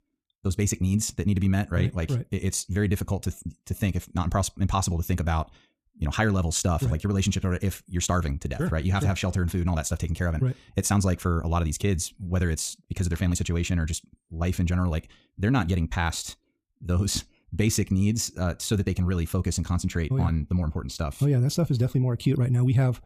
those basic needs that need to be met right, right. like right. It, it's very difficult to th- to think if not impos- impossible to think about you know higher level stuff right. like your relationships or if you're starving to death sure. right you have sure. to have shelter and food and all that stuff taken care of and right. it sounds like for a lot of these kids whether it's because of their family situation or just life in general like they're not getting past those mm-hmm. basic needs uh so that they can really focus and concentrate oh, yeah. on the more important stuff oh yeah that stuff is definitely more acute right now we have